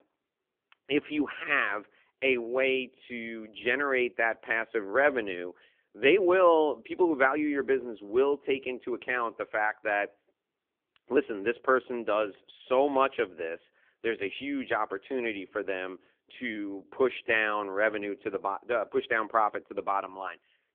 if you have a way to generate that passive revenue, they will. People who value your business will take into account the fact that. Listen. This person does so much of this. There's a huge opportunity for them to push down revenue to the uh, push down profit to the bottom line.